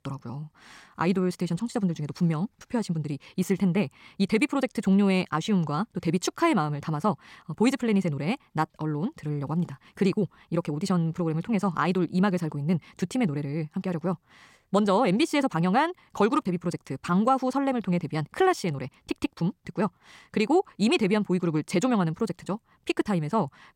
아이돌 스테이션 청취자분들 중에도 분명 투표하신 분들이 있을 텐데 이 데뷔 프로젝트 종료의 아쉬움과 또 데뷔 축하의 마음을 담아서 보이즈 플래닛의 노래 Not Alone 들으려고 합니다. 그리고 이렇게 오디션 프로그램을 통해서 아이돌 이막을 살고 있는 두 팀의 노래를 함께 하려고요. 먼저 MBC에서 방영한 걸그룹 데뷔 프로젝트 방과후 설렘을 통해 데뷔한 클라시의 노래 틱틱붐 듣고요. 그리고 이미 데뷔한 보이 그룹을 재조명하는 프로젝트죠. 피크 타임에서